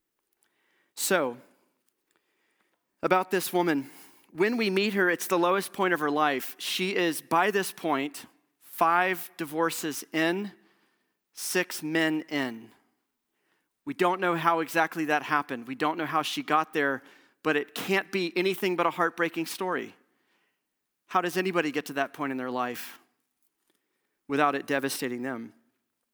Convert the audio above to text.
So, about this woman, when we meet her, it's the lowest point of her life. She is by this point five divorces in. Six men in. We don't know how exactly that happened. We don't know how she got there, but it can't be anything but a heartbreaking story. How does anybody get to that point in their life without it devastating them?